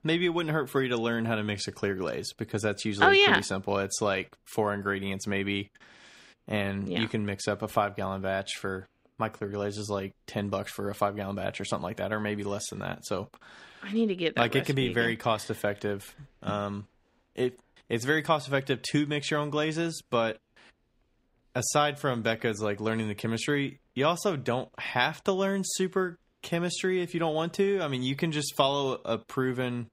maybe it wouldn't hurt for you to learn how to mix a clear glaze because that's usually oh, yeah. pretty simple it's like four ingredients maybe and yeah. you can mix up a five gallon batch for my clear glaze is like ten bucks for a five gallon batch or something like that or maybe less than that so i need to get that like it can be again. very cost effective um it, it's very cost effective to mix your own glazes but Aside from Becca's like learning the chemistry, you also don't have to learn super chemistry if you don't want to. I mean, you can just follow a proven,